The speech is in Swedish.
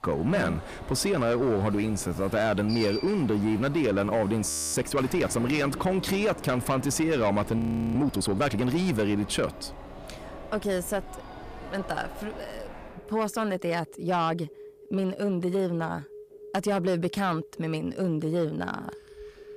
Men på senare år har du insett att det är den mer undergivna delen av din sexualitet som rent konkret kan fantisera om att en motorsåg verkligen river i ditt kött. Okej, okay, så att... Vänta. Påståendet är att jag, min undergivna... Att jag har blivit bekant med min undergivna...